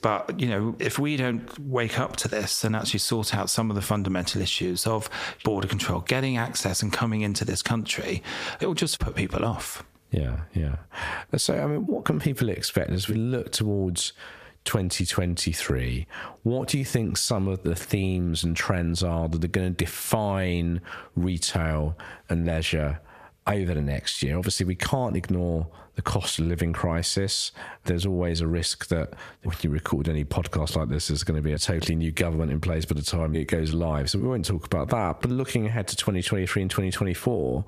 But, you know, if we don't wake up to this and actually sort out some of the fundamental issues of border control, getting access and coming into this country, it will just put people off. Yeah, yeah. So, I mean, what can people expect as we look towards 2023? What do you think some of the themes and trends are that are going to define retail and leisure? over the next year. obviously, we can't ignore the cost of living crisis. there's always a risk that when you record any podcast like this, there's going to be a totally new government in place by the time it goes live. so we won't talk about that. but looking ahead to 2023 and